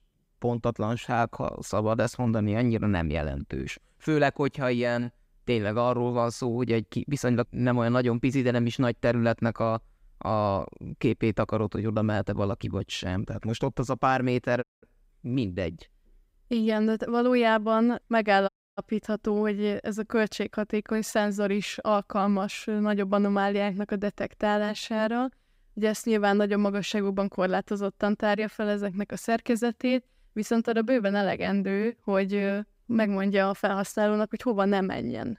pontatlanság, ha szabad ezt mondani, annyira nem jelentős. Főleg, hogyha ilyen tényleg arról van szó, hogy egy viszonylag nem olyan nagyon pici, de nem is nagy területnek a a képét akarod, hogy oda mehet -e valaki, vagy sem. Tehát most ott az a pár méter, mindegy. Igen, de valójában megállapítható, hogy ez a költséghatékony szenzor is alkalmas nagyobb anomáliáknak a detektálására. Ugye ezt nyilván nagyon magasságúban korlátozottan tárja fel ezeknek a szerkezetét, viszont arra bőven elegendő, hogy megmondja a felhasználónak, hogy hova ne menjen.